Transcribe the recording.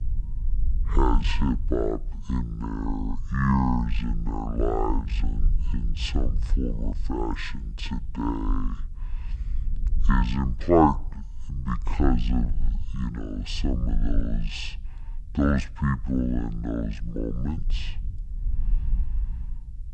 has hip hop in their ears and their lives in in some form or fashion today is in part because of you know some of those those people and those moments. Mm-hmm.